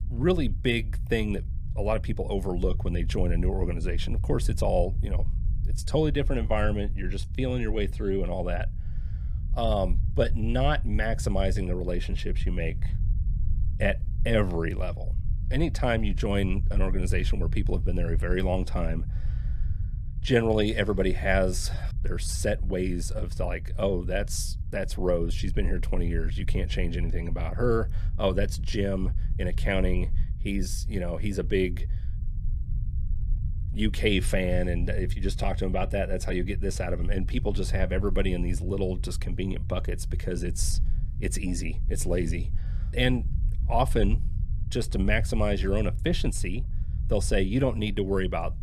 really big thing that a lot of people overlook when they join a new organization of course it's all you know it's a totally different environment you're just feeling your way through and all that um, but not maximizing the relationships you make at every level anytime you join an organization where people have been there a very long time generally everybody has their set ways of like oh that's that's rose she's been here 20 years you can't change anything about her oh that's jim in accounting he's you know he's a big uk fan and if you just talk to him about that that's how you get this out of him and people just have everybody in these little just convenient buckets because it's it's easy it's lazy and often just to maximize your own efficiency They'll say, you don't need to worry about